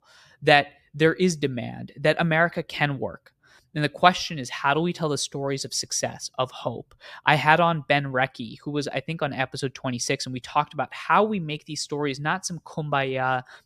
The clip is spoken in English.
that there is demand that america can work and the question is, how do we tell the stories of success, of hope? I had on Ben Recky, who was, I think, on episode 26, and we talked about how we make these stories not some kumbaya.